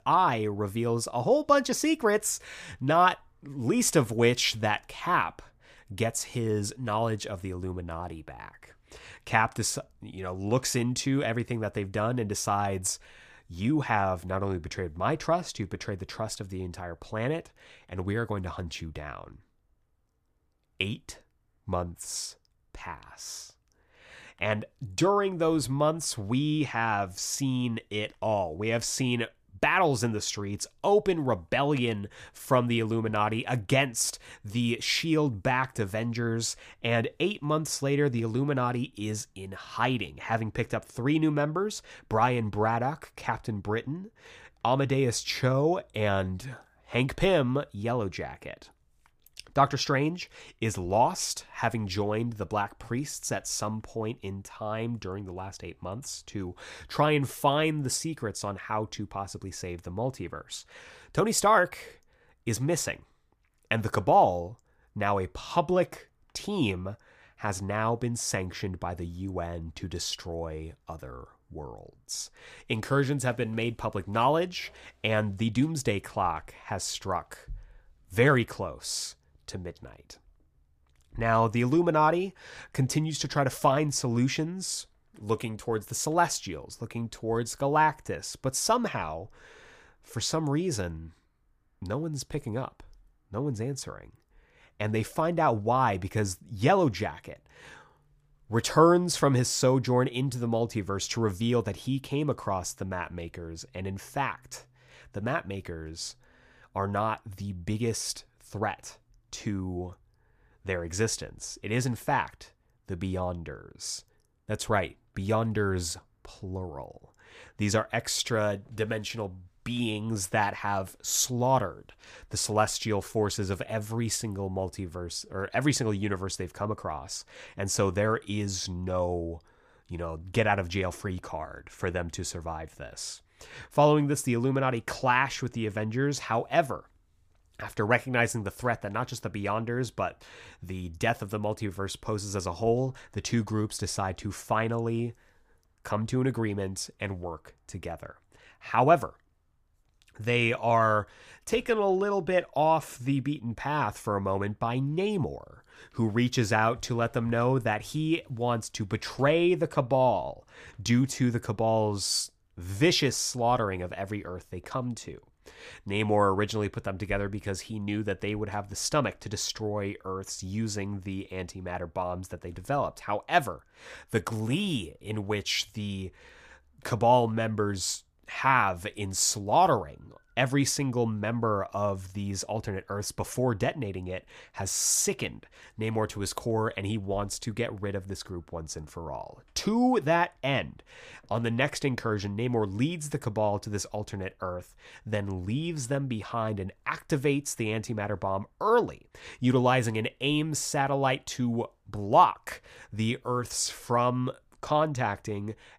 eye reveals a whole bunch of secrets not least of which that cap gets his knowledge of the illuminati back cap this des- you know looks into everything that they've done and decides you have not only betrayed my trust you've betrayed the trust of the entire planet and we are going to hunt you down eight months pass and during those months we have seen it all we have seen battles in the streets open rebellion from the illuminati against the shield-backed avengers and eight months later the illuminati is in hiding having picked up three new members brian braddock captain britain amadeus cho and hank pym yellowjacket Doctor Strange is lost, having joined the Black Priests at some point in time during the last eight months to try and find the secrets on how to possibly save the multiverse. Tony Stark is missing, and the Cabal, now a public team, has now been sanctioned by the UN to destroy other worlds. Incursions have been made public knowledge, and the Doomsday Clock has struck very close. To midnight now the illuminati continues to try to find solutions looking towards the celestials looking towards galactus but somehow for some reason no one's picking up no one's answering and they find out why because yellow jacket returns from his sojourn into the multiverse to reveal that he came across the map makers and in fact the map makers are not the biggest threat to their existence it is in fact the beyonders that's right beyonders plural these are extra dimensional beings that have slaughtered the celestial forces of every single multiverse or every single universe they've come across and so there is no you know get out of jail free card for them to survive this following this the illuminati clash with the avengers however after recognizing the threat that not just the Beyonders, but the death of the multiverse poses as a whole, the two groups decide to finally come to an agreement and work together. However, they are taken a little bit off the beaten path for a moment by Namor, who reaches out to let them know that he wants to betray the Cabal due to the Cabal's vicious slaughtering of every Earth they come to. Namor originally put them together because he knew that they would have the stomach to destroy Earths using the antimatter bombs that they developed. However, the glee in which the Cabal members have in slaughtering. Every single member of these alternate earths before detonating it has sickened Namor to his core and he wants to get rid of this group once and for all to that end on the next incursion Namor leads the cabal to this alternate earth then leaves them behind and activates the antimatter bomb early utilizing an AIM satellite to block the earths from contacting